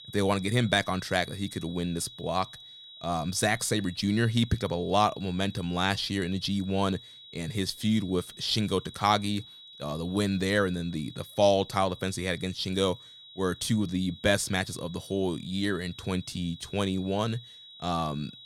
if they want to get him back on track that he could win this block. Um, Zach Saber Jr. He picked up a lot of momentum last year in the G1 and his feud with Shingo Takagi, uh, the win there, and then the the fall tile defense he had against Shingo. Were two of the best matches of the whole year in twenty twenty one.